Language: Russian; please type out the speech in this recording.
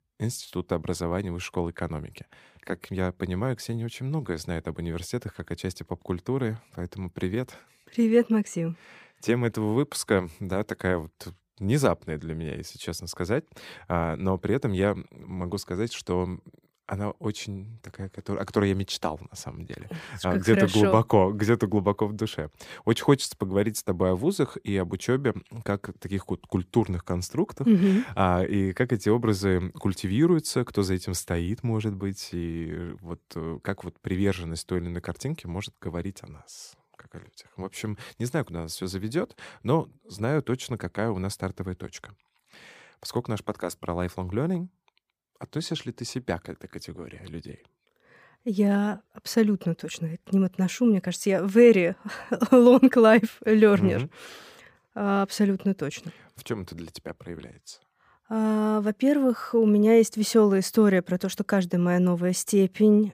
Института образования Высшей школы экономики. Как я понимаю, Ксения очень многое знает об университетах, как о части поп-культуры, поэтому привет. Привет, Максим. Тема этого выпуска, да, такая вот внезапная для меня, если честно сказать, но при этом я могу сказать, что она очень такая, о которой я мечтал на самом деле, а где-то хорошо. глубоко, где-то глубоко в душе. Очень хочется поговорить с тобой о вузах и об учебе, как таких вот культурных конструктах, и как эти образы культивируются, кто за этим стоит, может быть, и вот как вот приверженность той или иной картинке может говорить о нас, как о людях. В общем, не знаю, куда нас все заведет, но знаю точно, какая у нас стартовая точка, поскольку наш подкаст про lifelong learning. Относишь ли ты себя к этой категории людей? Я абсолютно точно к ним отношу. Мне кажется, я very long-life learner. Mm-hmm. А, абсолютно точно. В чем это для тебя проявляется? А, во-первых, у меня есть веселая история про то, что каждая моя новая